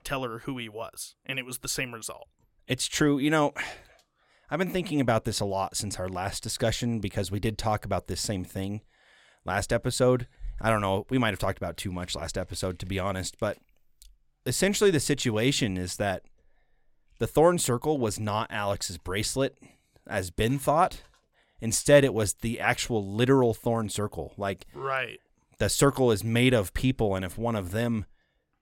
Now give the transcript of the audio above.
tell her who he was and it was the same result it's true you know i've been thinking about this a lot since our last discussion because we did talk about this same thing last episode i don't know we might have talked about too much last episode to be honest but essentially the situation is that the thorn circle was not alex's bracelet as ben thought instead it was the actual literal thorn circle like right the circle is made of people and if one of them